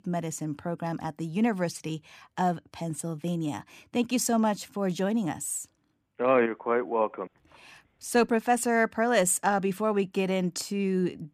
Medicine Program at the University of Pennsylvania. Thank you so much for joining us. Oh, you're quite welcome. So, Professor Perlis, uh, before we get into